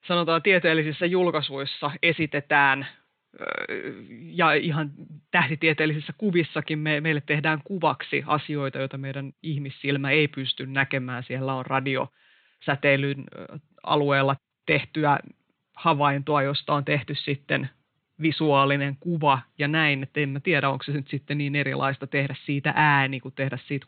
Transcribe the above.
sanotaan tieteellisissä julkaisuissa esitetään ja ihan tähtitieteellisissä kuvissakin meille tehdään kuvaksi asioita, joita meidän ihmisilmä ei pysty näkemään. Siellä on radiosäteilyn alueella tehtyä havaintoa, josta on tehty sitten visuaalinen kuva ja näin, että en mä tiedä, onko se nyt sitten niin erilaista tehdä siitä ääni kuin tehdä siitä